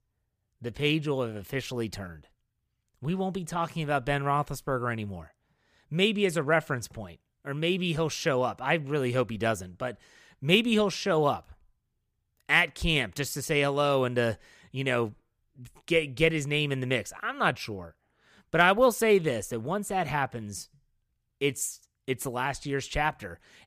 the page will have officially turned. We won't be talking about Ben Roethlisberger anymore. Maybe as a reference point or maybe he'll show up I really hope he doesn't but maybe he'll show up at camp just to say hello and to you know get get his name in the mix I'm not sure but I will say this that once that happens it's it's last year's chapter